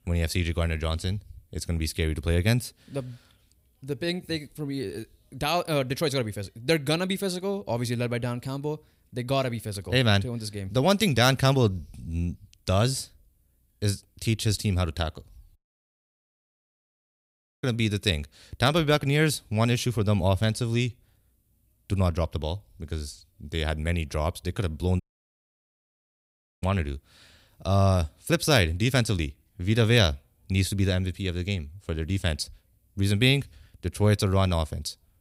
When you have CJ Gardner Johnson, it's going to be scary to play against. The, the big thing for me uh, Dow, uh, Detroit's Detroit's got to be physical. They're going to be physical, obviously, led by Dan Campbell. they got to be physical hey man, to win this game. The one thing Dan Campbell n- does is teach his team how to tackle. going to be the thing. Tampa Bay Buccaneers, one issue for them offensively, do not drop the ball because they had many drops. They could have blown wanted to. Uh, flip side, defensively. Vita Vea needs to be the MVP of the game for their defense. Reason being, Detroit's a run offense,